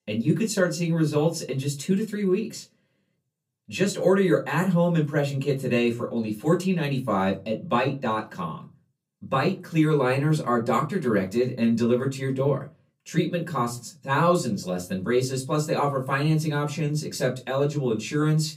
and you could start seeing results in just two to three weeks. Just order your at home impression kit today for only $14.95 at bite.com. Bite clear liners are doctor directed and delivered to your door. Treatment costs thousands less than braces, plus, they offer financing options, accept eligible insurance,